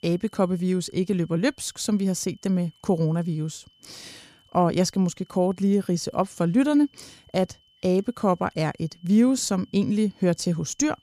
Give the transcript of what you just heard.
abekoppevirus ikke løber løbsk, som vi har set det med coronavirus. Og jeg skal måske kort lige rise op for lytterne, at Abekopper er et virus, som egentlig hører til hos dyr,